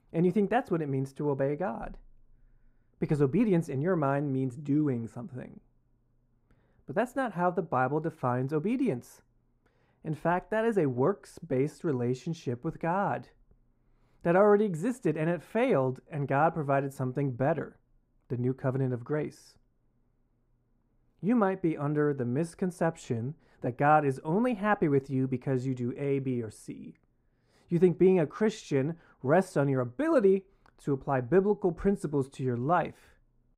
And you think that's what it means to obey God. Because obedience in your mind means doing something. But that's not how the Bible defines obedience. In fact, that is a works based relationship with God that already existed and it failed, and God provided something better the new covenant of grace. You might be under the misconception that God is only happy with you because you do A, B, or C. You think being a Christian rests on your ability to apply biblical principles to your life.